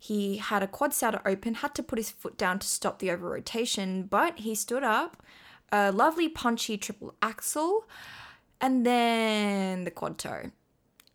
He had a quad saddle open, had to put his foot down to stop the over rotation, but he stood up, a lovely punchy triple axle, and then the quad toe.